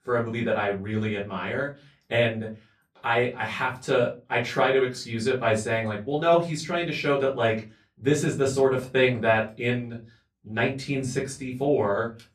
for a movie that I really admire, and I, I have to I try to excuse it by saying, like, well, no, he's trying to show that like this is the sort of thing that, in 1964